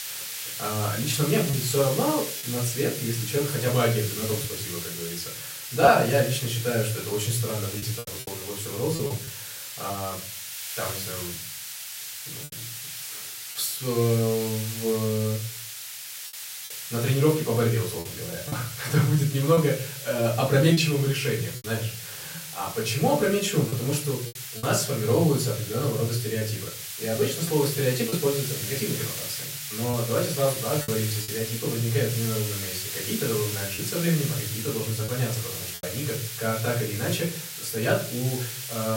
А, лично мне будет все равно на цвет, если человек хотя бы одетый. На том спасибо, как говорится. Да, я лично считаю, что это очень странно выйти, там, условно, во всем розовом. А, там, не знаю. Ну. В. в на тренировке по борьбе, условно говоря. Это будет немного э, опрометчивым решением, знаешь. А почему опрометчивым? Потому что у нас сформировываются определенного рода стереотипы. И обычно слово стереотип используется в негативной коннотации. Но давайте сразу договоримся. Да, стереотипы возникают не на ровном месте. Какие-то должны отжиться временем, а какие-то должны сохраняться, потому что они, как так или иначе, стоят у э,